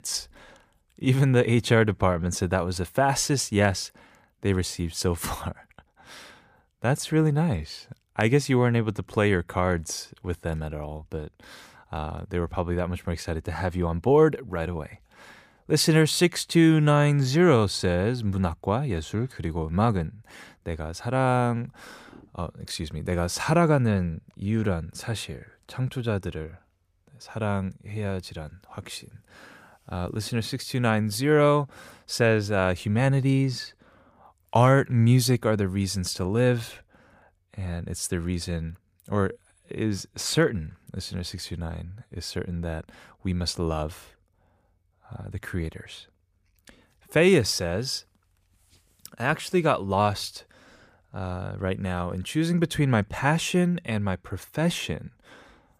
Even the HR department said that was the fastest yes they received so far. That's really nice. I guess you weren't able to play your cards with them at all, but uh, they were probably that much more excited to have you on board right away. Listener six two nine zero says, "문학과 예술 그리고 음악은 내가 사랑. Excuse me, 내가 살아가는 이유란 사실 창조자들을 사랑해야지란 확신." Listener six two nine zero says, uh, "Humanities, art, music are the reasons to live." And it's the reason, or is certain, listener sixty nine, is certain that we must love uh, the creators. Faya says, "I actually got lost uh, right now in choosing between my passion and my profession.